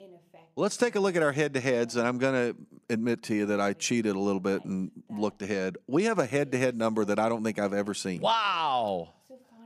Let's take a look at our head to heads and I'm going to admit to you that I cheated a little bit and looked ahead. We have a head to head number that I don't think I've ever seen. Wow.